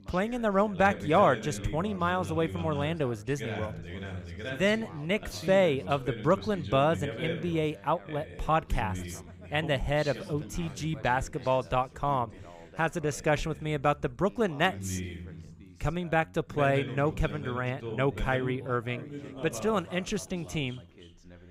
playing in their own backyard just 20 miles away from Orlando is Disney World. Then Nick Fay of the Brooklyn Buzz and NBA Outlet Podcasts and the head of otgbasketball.com has a discussion with me about the Brooklyn Nets Coming back to play, no Kevin Durant, no Kyrie Irving, but still an interesting team.